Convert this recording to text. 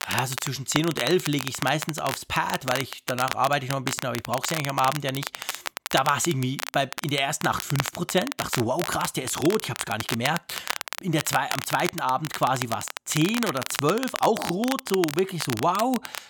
so also zwischen 10 und 11 lege ich es meistens aufs Pad, weil ich danach arbeite ich noch ein bisschen, aber ich brauche es eigentlich am Abend ja nicht. Da war es irgendwie bei in der ersten Nacht 5%. Prozent. Da dachte ich so, wow, krass, der ist rot. Ich habe es gar nicht gemerkt. In der zwei, am zweiten Abend quasi war es 10 oder 12, auch rot, so wirklich so wow.